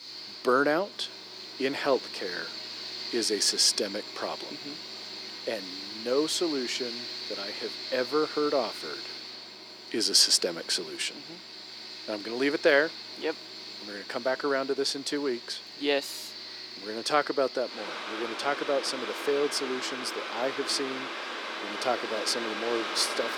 burnout in healthcare is a systemic problem. Mm-hmm. And no solution that I have ever heard offered is a systemic solution. Mm-hmm. And I'm going to leave it there. Yep. And we're going to come back around to this in two weeks. Yes. And we're going to talk about that more. We're going to talk about some of the failed solutions that I have seen. We're going to talk about some of the more stuff